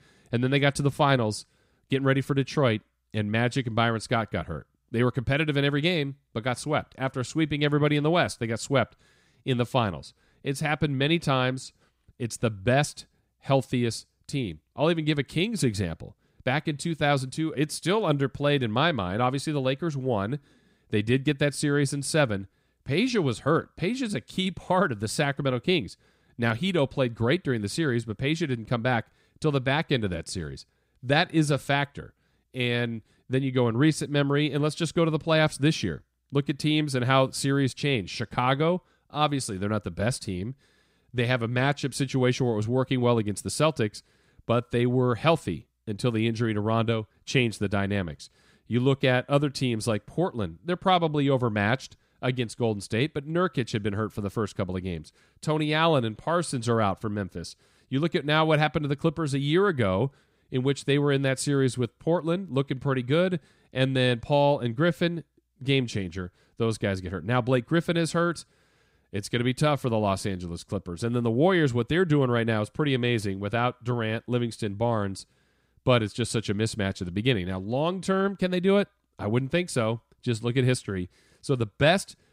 and then they got to the finals getting ready for Detroit and Magic and Byron Scott got hurt. They were competitive in every game but got swept. After sweeping everybody in the West, they got swept in the finals. It's happened many times. It's the best, healthiest team. I'll even give a Kings example. Back in 2002, it's still underplayed in my mind. Obviously, the Lakers won. They did get that series in seven. Peja was hurt. Peja's a key part of the Sacramento Kings. Now, Hedo played great during the series, but Peja didn't come back until the back end of that series. That is a factor. And then you go in recent memory, and let's just go to the playoffs this year. Look at teams and how series change. Chicago, obviously, they're not the best team. They have a matchup situation where it was working well against the Celtics, but they were healthy until the injury to Rondo changed the dynamics. You look at other teams like Portland, they're probably overmatched against Golden State, but Nurkic had been hurt for the first couple of games. Tony Allen and Parsons are out for Memphis. You look at now what happened to the Clippers a year ago, in which they were in that series with Portland, looking pretty good. And then Paul and Griffin, game changer. Those guys get hurt. Now Blake Griffin is hurt. It's going to be tough for the Los Angeles Clippers. And then the Warriors, what they're doing right now is pretty amazing without Durant, Livingston, Barnes, but it's just such a mismatch at the beginning. Now, long term, can they do it? I wouldn't think so. Just look at history. So the best,